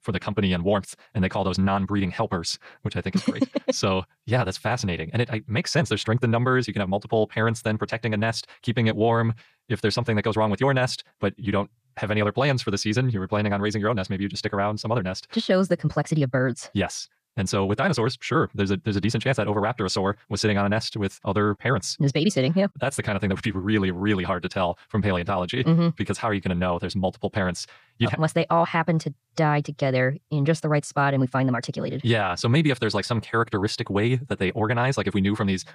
for the company and warmth. And they call those non breeding helpers, which I think is great. so, yeah, that's fascinating. And it I, makes sense. There's strength in numbers. You can have multiple parents then protecting a nest, keeping it warm. If there's something that goes wrong with your nest, but you don't have any other plans for the season, you were planning on raising your own nest. Maybe you just stick around some other nest. Just shows the complexity of birds. Yes, and so with dinosaurs, sure, there's a there's a decent chance that Overraptorosaur was sitting on a nest with other parents. It was babysitting? Yeah, that's the kind of thing that would be really, really hard to tell from paleontology. Mm-hmm. Because how are you going to know there's multiple parents? Oh, ha- unless they all happen to die together in just the right spot and we find them articulated. Yeah, so maybe if there's like some characteristic way that they organize like if we knew from these